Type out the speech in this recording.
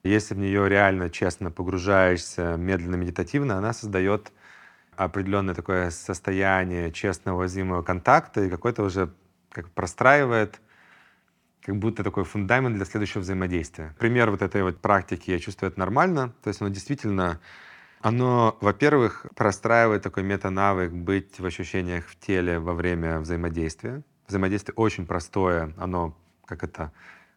если в нее реально честно погружаешься медленно, медитативно, она создает определенное такое состояние честного, уязвимого контакта и какой-то уже как простраивает как будто такой фундамент для следующего взаимодействия. Пример вот этой вот практики, я чувствую, это нормально. То есть она действительно оно, во-первых, простраивает такой мета-навык быть в ощущениях в теле во время взаимодействия. Взаимодействие очень простое. Оно как это,